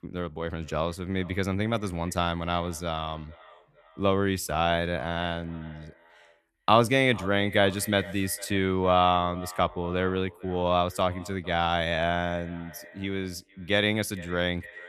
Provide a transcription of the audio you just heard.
their boyfriends jealous of me because i'm thinking about this one time when i was um lower east side and i was getting a drink i just met these two um, this couple they're really cool i was talking to the guy and he was getting us a drink